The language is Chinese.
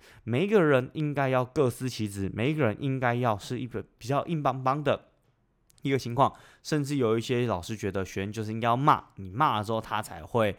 ，每一个人应该要各司其职，每一个人应该要是一个比较硬邦邦的一个情况，甚至有一些老师觉得学生就是应该要骂，你骂了之后他才会